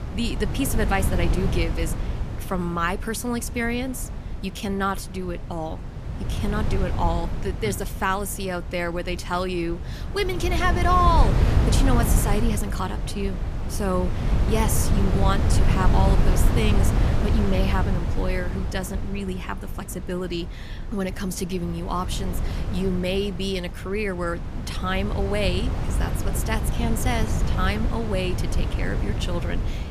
the the piece of advice that I do give is from my personal experience, you cannot do it all. You cannot do it all. There's mm-hmm. a fallacy out there where they tell you women can have it all. Mm-hmm. But you know what society hasn't caught up to you. So, yes, you want to have all of those things, but you may have an employer who doesn't really have the flexibility when it comes to giving you options. You may be in a career where time away, because that's what StatsCan says time away to take care of your children,